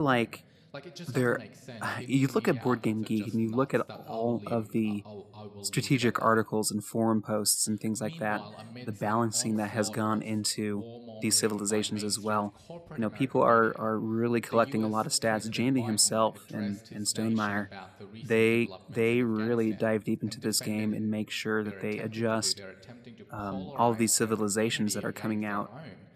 like there, you look at Board Game Geek and you look at all of the strategic articles and forum posts and things like that, the balancing that has gone into these civilizations as well. You know, people are, are really collecting a lot of stats. Jamie himself and, and Stonemeyer they, they really dive deep into this game and make sure that they adjust um, all of these civilizations that are coming out